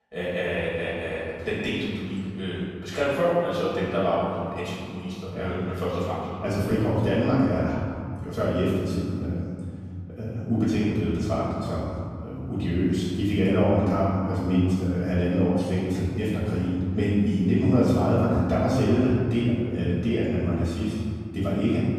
af på den del som du lige øh, beskrev før, altså dem, der var øh, antikommunister ja. øh, først og fremmest. Altså Frikorps Danmark er jo så i eftertiden... Øh, Uh, ubetinget blevet betragtet som uh, odiøs. De fik alle over en kamp, altså mindst uh, halvandet års fængsel efter krigen. Men i 1930'erne, der var selve det, uh, det, at man var nazist, det var ikke